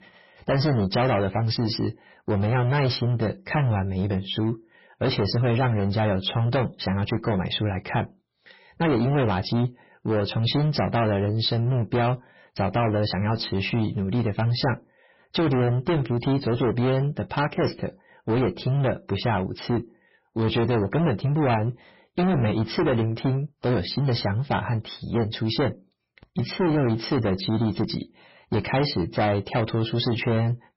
，但是你教导的方式是，我们要耐心的看完每一本书，而且是会让人家有冲动想要去购买书来看。那也因为瓦基，我重新找到了人生目标，找到了想要持续努力的方向。就连电扶梯左左边的 Podcast，我也听了不下五次。我觉得我根本听不完，因为每一次的聆听都有新的想法和体验出现，一次又一次的激励自己，也开始在跳脱舒适圈